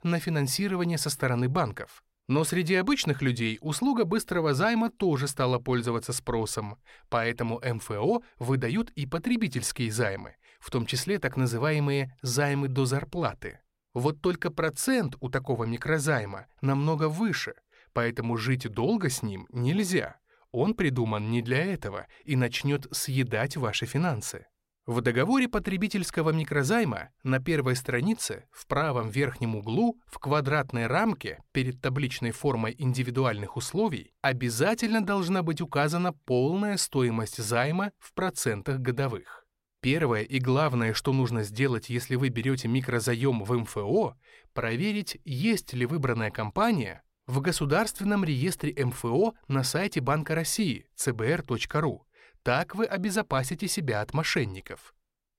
на финансирование со стороны банков. Но среди обычных людей услуга быстрого займа тоже стала пользоваться спросом, поэтому МФО выдают и потребительские займы, в том числе так называемые займы до зарплаты. Вот только процент у такого микрозайма намного выше, поэтому жить долго с ним нельзя. Он придуман не для этого и начнет съедать ваши финансы. В договоре потребительского микрозайма на первой странице в правом верхнем углу в квадратной рамке перед табличной формой индивидуальных условий обязательно должна быть указана полная стоимость займа в процентах годовых. Первое и главное, что нужно сделать, если вы берете микрозаем в МФО, проверить, есть ли выбранная компания в государственном реестре МФО на сайте Банка России cbr.ru. Так вы обезопасите себя от мошенников.